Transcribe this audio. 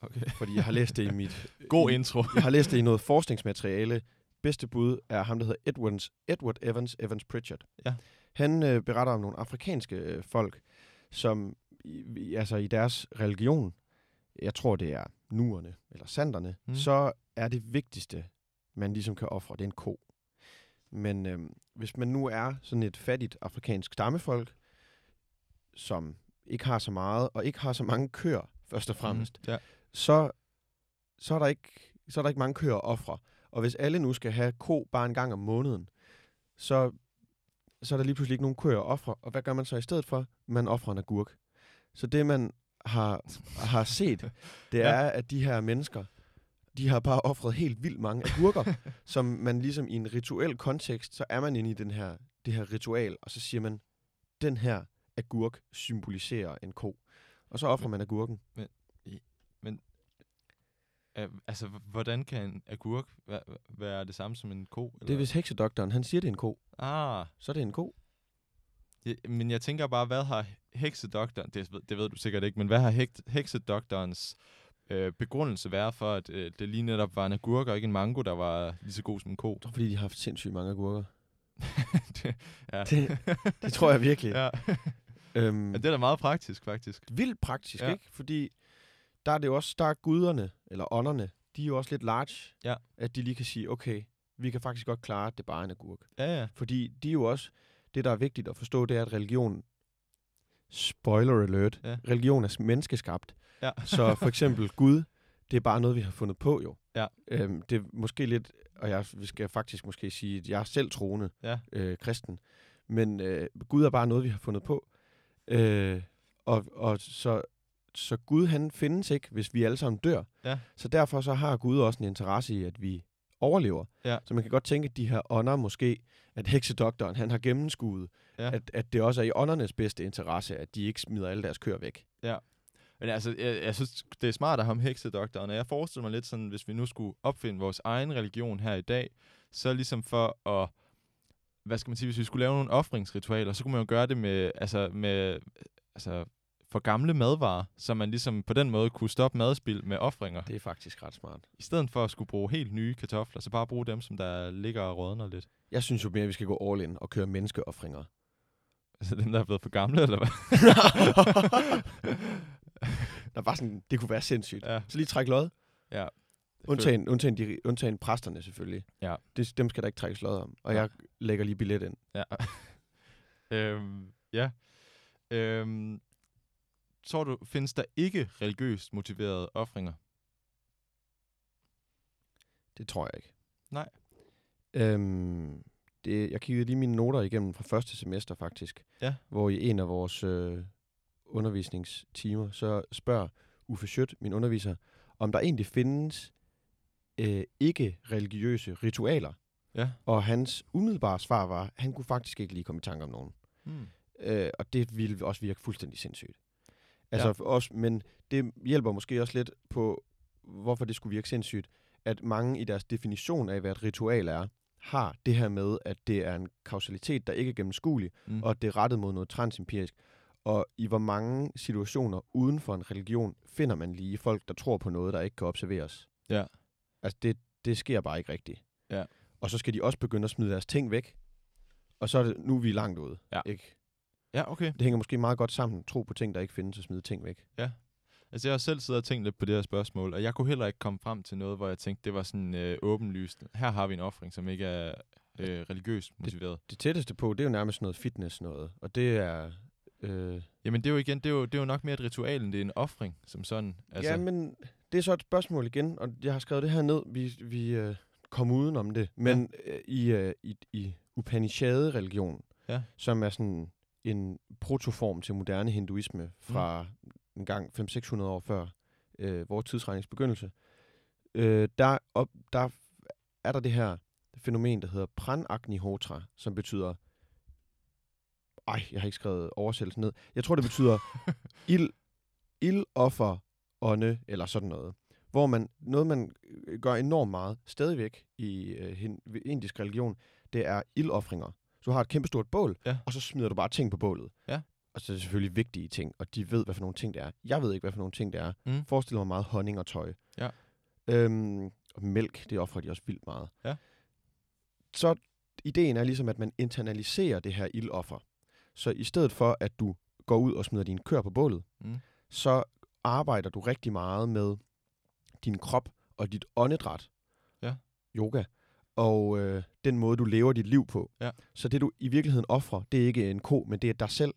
okay. Fordi jeg har læst det i mit... God intro. jeg har læst det i noget forskningsmateriale. Bedste bud er ham, der hedder Edwards, Edward Evans Evans Pritchard. Ja. Han øh, beretter om nogle afrikanske øh, folk, som i, i, altså, i deres religion, jeg tror, det er nuerne eller sanderne, mm. så er det vigtigste, man ligesom kan ofre, Det er en ko. Men øh, hvis man nu er sådan et fattigt afrikansk stammefolk, som ikke har så meget og ikke har så mange køer, først og fremmest, mm, ja. så, så, er der ikke, så er der ikke mange køer og ofre. Og hvis alle nu skal have ko bare en gang om måneden, så, så er der lige pludselig ikke nogen køer og ofre. Og hvad gør man så i stedet for? Man offrer en agurk. Så det man har, har set, det ja. er, at de her mennesker. De har bare ofret helt vildt mange agurker, som man ligesom i en rituel kontekst, så er man inde i den her, det her ritual, og så siger man, den her agurk symboliserer en ko. Og så ofrer man agurken. Men, ja, men æh, altså, hvordan kan en agurk h- h- være det samme som en ko? Eller? Det er, hvis heksedoktoren, han siger, at det er en ko. Ah. Så er det en ko. Det, men jeg tænker bare, hvad har heksedoktoren, det, det ved du sikkert ikke, men hvad har hek- heksedoktorens begrunden begrundelse for, at det lige netop var en agurk, og ikke en mango, der var lige så god som en ko. Det er, fordi, de har haft sindssygt mange agurker. det, ja. det, det tror jeg virkelig. Ja. Men øhm, ja, det er da meget praktisk, faktisk. Vildt praktisk, ja. ikke? Fordi der er det jo også, der er guderne, eller ånderne, de er jo også lidt large, ja. at de lige kan sige, okay, vi kan faktisk godt klare, at det er bare er en agurk. Ja, ja. Fordi de er jo også, det der er vigtigt at forstå, det er, at religion, spoiler alert, ja. religion er menneskeskabt, Ja. så for eksempel Gud, det er bare noget, vi har fundet på, jo. Ja. Øhm, det er måske lidt, og jeg skal faktisk måske sige, at jeg er selv troende ja. øh, kristen, men øh, Gud er bare noget, vi har fundet på. Øh, og, og så, så Gud, han findes ikke, hvis vi alle sammen dør. Ja. Så derfor så har Gud også en interesse i, at vi overlever. Ja. Så man kan godt tænke, at de her ånder måske, at heksedoktoren, han har gennemskuddet, ja. at, at det også er i åndernes bedste interesse, at de ikke smider alle deres køer væk. Ja. Men altså, jeg, jeg, synes, det er smart at have ham doktor. jeg forestiller mig lidt sådan, hvis vi nu skulle opfinde vores egen religion her i dag, så ligesom for at... Hvad skal man sige? Hvis vi skulle lave nogle offringsritualer, så kunne man jo gøre det med... Altså, med altså, for gamle madvarer, så man ligesom på den måde kunne stoppe madspil med ofringer. Det er faktisk ret smart. I stedet for at skulle bruge helt nye kartofler, så bare bruge dem, som der ligger og rådner lidt. Jeg synes jo mere, at vi skal gå all in og køre menneskeoffringer. Altså dem, der er blevet for gamle, eller hvad? der var sådan, det kunne være sindssygt ja. så lige trække låde ja, undtagen undtagen, de, undtagen præsterne selvfølgelig ja. det, dem skal der ikke trækkes lod om og nej. jeg lægger lige billet ind ja, øhm, ja. Øhm, tror du findes der ikke religiøst motiverede offeringer det tror jeg ikke nej øhm, det, jeg kiggede lige mine noter igennem fra første semester faktisk ja. hvor i en af vores øh, undervisningstimer, så spørger Uffe Schutt, min underviser, om der egentlig findes øh, ikke-religiøse ritualer. Ja. Og hans umiddelbare svar var, at han kunne faktisk ikke lige komme i tanke om nogen. Mm. Øh, og det ville også virke fuldstændig sindssygt. Altså ja. os, men det hjælper måske også lidt på, hvorfor det skulle virke sindssygt, at mange i deres definition af, hvad et ritual er, har det her med, at det er en kausalitet, der ikke er gennemskuelig, mm. og at det er rettet mod noget transempirisk. Og i hvor mange situationer uden for en religion finder man lige folk, der tror på noget, der ikke kan observeres. Ja. Altså, det, det, sker bare ikke rigtigt. Ja. Og så skal de også begynde at smide deres ting væk. Og så er det, nu er vi langt ud. Ja. Ikke? Ja, okay. Det hænger måske meget godt sammen. Tro på ting, der ikke findes, og smide ting væk. Ja. Altså, jeg har selv siddet og tænkt lidt på det her spørgsmål, og jeg kunne heller ikke komme frem til noget, hvor jeg tænkte, det var sådan øh, åbenlyst. Her har vi en offring, som ikke er øh, religiøst motiveret. Det, det, tætteste på, det er jo nærmest noget fitness noget, og det er, Øh, jamen det er jo igen, det er jo, det er jo nok mere et ritualen er en offring, som sådan altså. ja, men det er så et spørgsmål igen og jeg har skrevet det her ned, vi, vi øh, kom uden om det, men ja. i, øh, i i Upanishade-religionen ja. som er sådan en protoform til moderne hinduisme fra mm. en gang 5-600 år før øh, vores tidsregningsbegyndelse øh, der, op, der er der det her fænomen, der hedder hotra som betyder nej, jeg har ikke skrevet oversættelsen ned. Jeg tror, det betyder ildofferånde, eller sådan noget. Hvor man Noget, man gør enormt meget, stadigvæk i uh, hind- indisk religion, det er ildoffringer. Du har et kæmpe stort bål, ja. og så smider du bare ting på bålet. Ja. Og så er det selvfølgelig vigtige ting, og de ved, hvad for nogle ting det er. Jeg ved ikke, hvad for nogle ting det er. Mm. Forestil mig meget honning og tøj. Ja. Øhm, og Mælk, det offrer de også vildt meget. Ja. Så ideen er ligesom, at man internaliserer det her ildoffer. Så i stedet for at du går ud og smider din kør på bålet, mm. så arbejder du rigtig meget med din krop og dit åndedræt. Ja. Yoga. Og øh, den måde du lever dit liv på. Ja. Så det du i virkeligheden offrer, det er ikke en ko, men det er dig selv.